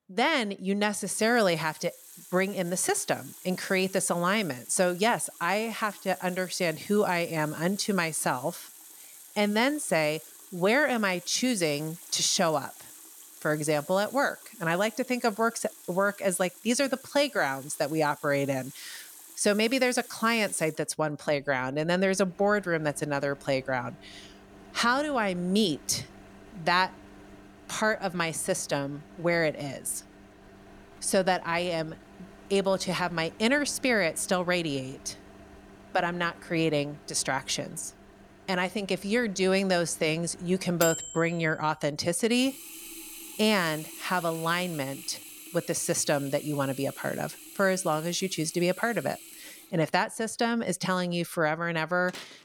Then you necessarily have to. Bring in the system and create this alignment. So, yes, I have to understand who I am unto myself and then say, where am I choosing to show up? For example, at work. And I like to think of work, work as like these are the playgrounds that we operate in. So maybe there's a client site that's one playground and then there's a boardroom that's another playground. How do I meet that part of my system where it is so that I am? Able to have my inner spirit still radiate, but I'm not creating distractions. And I think if you're doing those things, you can both bring your authenticity and have alignment with the system that you want to be a part of for as long as you choose to be a part of it. And if that system is telling you forever and ever